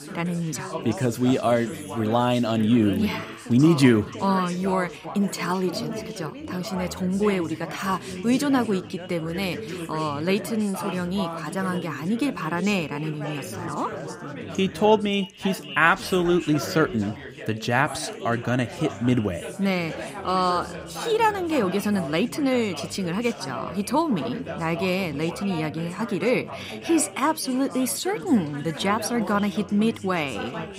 의미죠. Because we are relying on you. Yeah. We need you. 어, 어 your intelligence. 그죠? 당신의 정보에 우리가 다 의존하고 있기 때문에 어, 레이튼 소령이 과장한 게 아니길 바라네라는 의미였어요. He told me he's absolutely certain the Japs are gonna hit Midway. 네, 어, 히라는 게 여기서는 레이튼을 지칭을 하겠죠. He told me 날개에 레이튼이 이야기하기를, he's absolutely certain the Japs are gonna hit Midway.